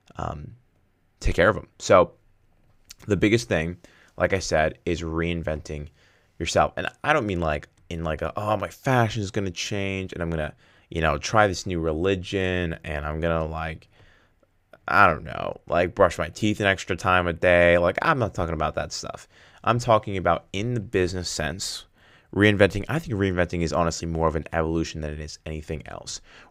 um, Take care of them. So, the biggest thing, like I said, is reinventing yourself. And I don't mean like in like a, oh, my fashion is going to change and I'm going to, you know, try this new religion and I'm going to like, I don't know, like brush my teeth an extra time a day. Like, I'm not talking about that stuff. I'm talking about in the business sense reinventing. I think reinventing is honestly more of an evolution than it is anything else